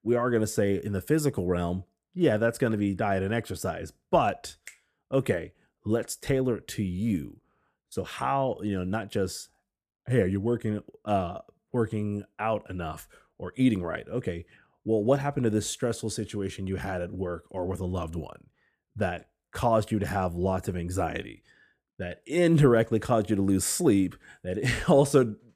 we are going to say in the physical realm yeah that's going to be diet and exercise but okay let's tailor it to you so how you know not just hey are you working uh working out enough or eating right okay well what happened to this stressful situation you had at work or with a loved one that caused you to have lots of anxiety that indirectly caused you to lose sleep that also